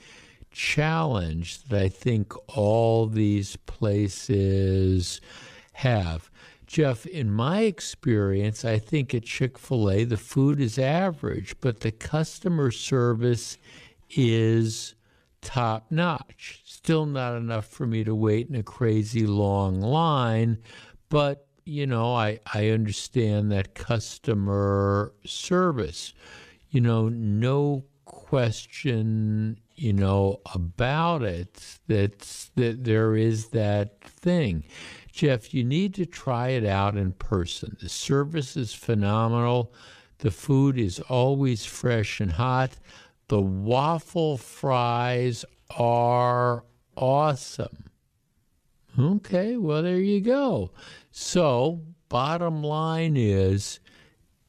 challenge that I think all these places have. Jeff, in my experience, I think at Chick-fil-A the food is average, but the customer service is top notch still not enough for me to wait in a crazy long line but you know I, I understand that customer service you know no question you know about it that's that there is that thing jeff you need to try it out in person the service is phenomenal the food is always fresh and hot the waffle fries are awesome okay well there you go so bottom line is